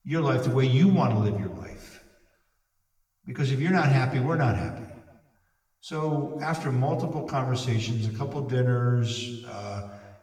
your life, the way you want to live your life, because if you're not happy, we're not happy. So after multiple conversations, a couple of dinners, uh,